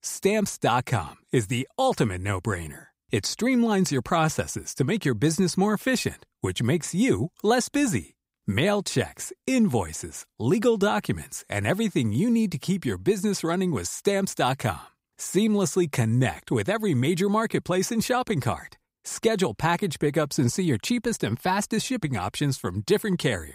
Stamps.com is the ultimate no brainer. It streamlines your processes to make your business more efficient, which makes you less busy. Mail checks, invoices, legal documents, and everything you need to keep your business running with Stamps.com seamlessly connect with every major marketplace and shopping cart. Schedule package pickups and see your cheapest and fastest shipping options from different